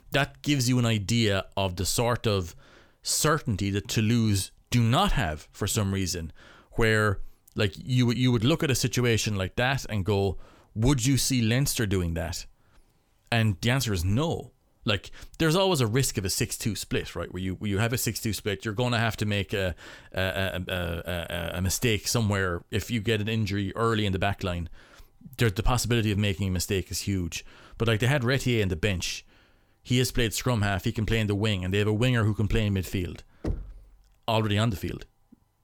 that gives you an idea of the sort of certainty that to lose do not have for some reason where like you, you would look at a situation like that and go would you see Leinster doing that and the answer is no like there's always a risk of a 6-2 split right where you you have a 6-2 split you're going to have to make a a, a, a a mistake somewhere if you get an injury early in the back line there, the possibility of making a mistake is huge but like they had Rettier in the bench he has played scrum half he can play in the wing and they have a winger who can play in midfield Already on the field.